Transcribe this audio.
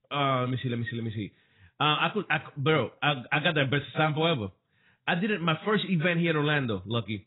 let me see. Let me see. Let me see. Uh, I could. I, bro, I, I got the best sample ever. I didn't. My first event here in Orlando. Lucky.